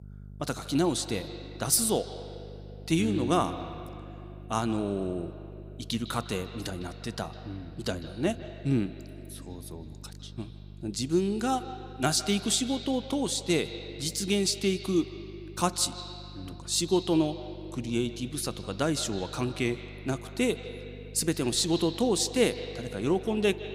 、また書き直して出すぞっていうのが、あのー、生きる過程みたいになってた、みたいなのね。うん。うん、想像の価値、うん。自分が成していく仕事を通して実現していく価値とか仕事のクリエイティブさとか代償は関係なくて、全ての仕事を通して誰か喜んで